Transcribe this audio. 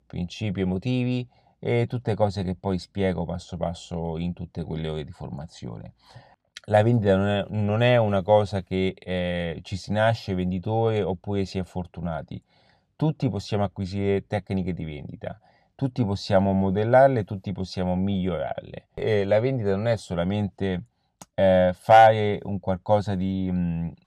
principi emotivi e tutte cose che poi spiego passo passo in tutte quelle ore di formazione. La vendita non è, non è una cosa che eh, ci si nasce venditore oppure si è fortunati. Tutti possiamo acquisire tecniche di vendita, tutti possiamo modellarle, tutti possiamo migliorarle. E la vendita non è solamente eh, fare un qualcosa di,